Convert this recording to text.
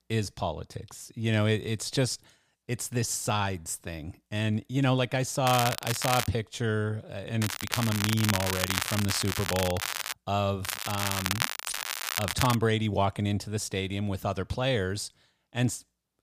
is politics. You know, it, it's just, it's this sides thing. And you know, like I saw, I saw a picture, and it's become a meme already from the Super Bowl of, um, of Tom Brady walking into the stadium with other players and